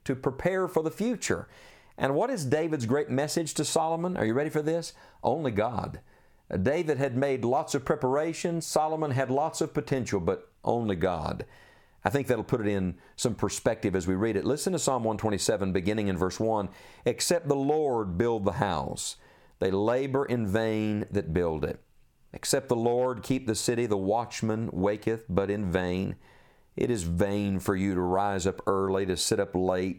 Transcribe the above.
to prepare for the future. And what is David's great message to Solomon? Are you ready for this? Only God. David had made lots of preparation. Solomon had lots of potential, but only God. I think that'll put it in some perspective as we read it. Listen to Psalm 127, beginning in verse 1. Except the Lord build the house. They labor in vain that build it, except the Lord keep the city. The watchman waketh, but in vain. It is vain for you to rise up early, to sit up late,